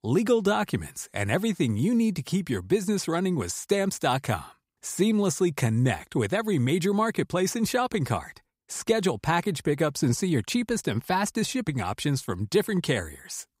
legal documents, and everything you need to keep your business running with Stamps.com seamlessly connect with every major marketplace and shopping cart. Schedule package pickups and see your cheapest and fastest shipping options from different carriers.